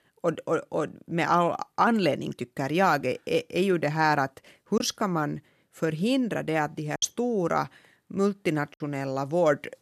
och med all anledning tycker jag är, är ju det här att hur ska man förhindra det att de här stora multinationella